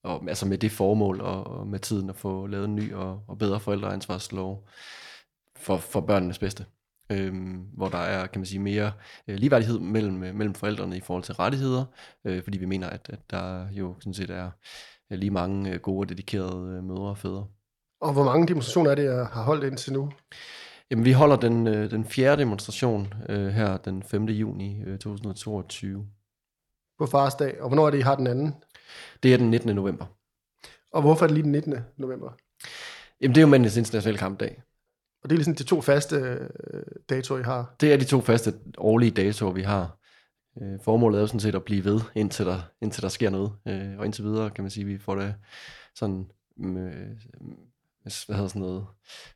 og Altså med det formål og, og med tiden at få lavet en ny og, og bedre forældreansvarslov for, for børnenes bedste. Øhm, hvor der er kan man sige, mere æ, ligeværdighed mellem, mellem forældrene i forhold til rettigheder. Æ, fordi vi mener, at, at der jo sådan set er lige mange gode og dedikerede mødre og fædre. Og hvor mange demonstrationer er det, jeg har holdt indtil nu? Jamen, vi holder den, den fjerde demonstration uh, her den 5. juni 2022. På farsdag. Og hvornår er det, I har den anden? Det er den 19. november. Og hvorfor er det lige den 19. november? Jamen, det er jo mandens Internationale Kampdag. Og det er ligesom de to faste øh, datoer, I har? Det er de to faste årlige datoer, vi har. Øh, formålet er jo sådan set at blive ved, indtil der, indtil der sker noget. Øh, og indtil videre kan man sige, at vi får det sådan med, med